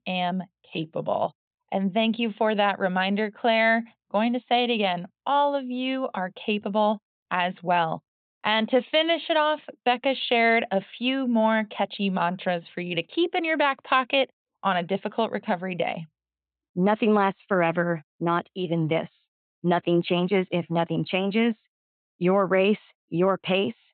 am capable. And thank you for that reminder, Claire. Going to say it again, all of you are capable as well. And to finish it off, Becca shared a few more catchy mantras for you to keep in your back pocket on a difficult recovery day. Nothing lasts forever, not even this. Nothing changes if nothing changes. Your race, your pace,